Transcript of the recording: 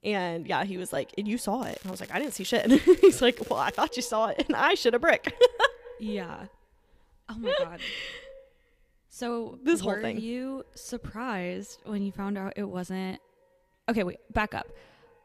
And yeah, he was like, "And you saw it?" And I was like, "I didn't see shit." And he's like, "Well, I thought you saw it, and I should a brick." yeah. Oh my god. So this whole thing. Were you surprised when you found out it wasn't? Okay, wait. Back up.